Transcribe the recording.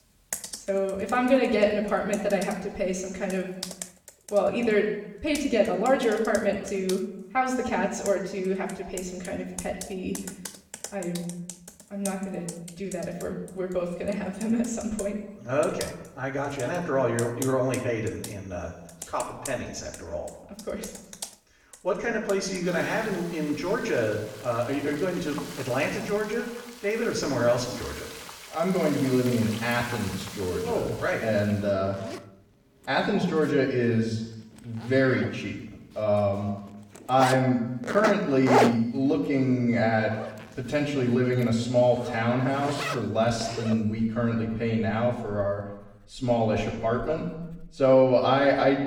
So if I'm going to get an apartment that I have to pay some kind of, well, either pay to get a larger apartment to house the cats, or to have to pay some kind of pet fee, I, I'm not going to do that if we're we're both going to have them at some point. Okay. I got you. And after all, you're you're only paid in in uh, copper pennies. After all, of course. What kind of place are you going to have in in Georgia? Uh, are, you, are you going to Atlanta, Georgia, David, or somewhere else in Georgia? I'm going to be living in Athens, Georgia. Oh, right. And uh, Athens, Georgia, is very cheap. Um, I'm currently looking at potentially living in a small townhouse for less than we currently pay now for our Smallish apartment. So, I, I,